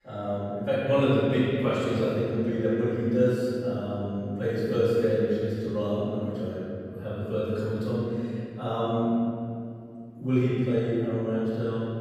um, in fact one of the big questions i think will be that when he does um, play his first game which is against duran and which i will have a further comment on um, will he play aaron ramsdale